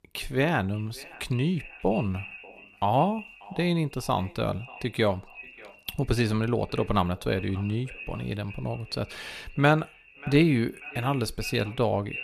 Kvänums Knypon. Ja, det är en intressant öl tycker jag. Och precis som det låter då på namnet så är det ju Nypon i den på något sätt. Men... Det är ju en alldeles speciell dag